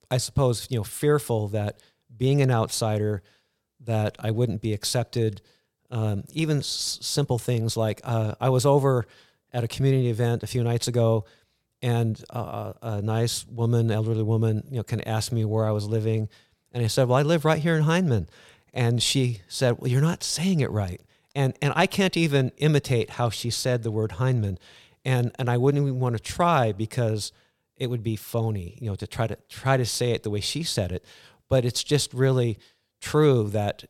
i suppose you know, fearful that being an outsider that i wouldn't be accepted um, even s- simple things like uh, I was over at a community event a few nights ago, and uh, a nice woman, elderly woman you know can ask me where I was living, and I said, "Well, I live right here in Hindman," and she said well you 're not saying it right and, and i can 't even imitate how she said the word Hindman, and and i wouldn 't even want to try because it would be phony you know to try to try to say it the way she said it, but it 's just really true that